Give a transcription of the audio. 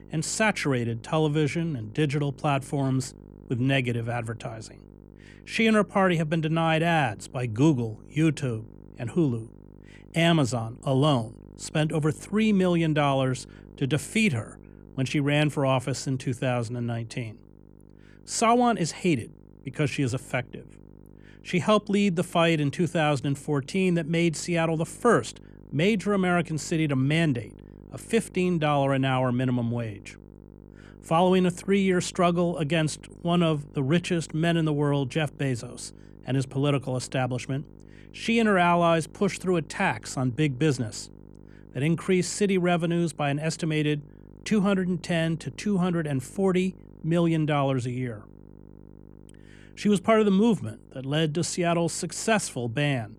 and saturated television and digital platforms with negative advertising. She and her party have been denied ads by Google, YouTube, and Hulu. Amazon alone spent over $3 million to defeat her when she ran for office in 2019. Sawan is hated. Because she is effective. She helped lead the fight in 2014 that made Seattle the first major American city to mandate a $15 an hour minimum wage. Following a three year struggle against one of the richest men in the world, Jeff Bezos, and his political establishment, she and her allies pushed through a tax on big business that increased city revenues by an estimated $210 to $240 million a year. She was part of the movement that led to Seattle's successful ban